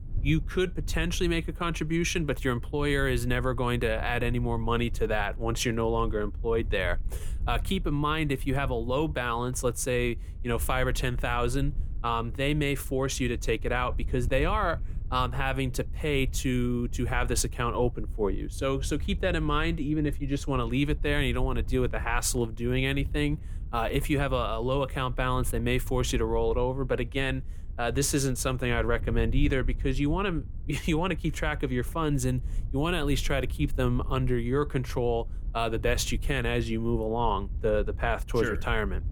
You could potentially make a contribution, but your employer is never going to add any more money to that once you're no longer employed there. Uh, Keep in mind if you have a low balance, let's say, you know, five or 10,000. Um, they may force you to take it out because they are um, having to pay to to have this account open for you. So so keep that in mind. Even if you just want to leave it there and you don't want to deal with the hassle of doing anything, uh, if you have a, a low account balance, they may force you to roll it over. But again, uh, this isn't something I'd recommend either because you want to you want to keep track of your funds and you want to at least try to keep them under your control uh, the best you can as you move along the the path towards sure. retirement.